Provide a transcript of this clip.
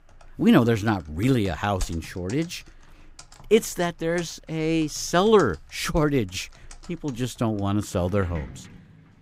We know there's not really a housing shortage, it's that there's a seller shortage. People just don't want to sell their homes.